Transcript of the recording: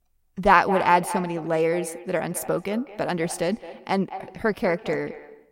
that would add so many layers that are unspoken but understood. and her character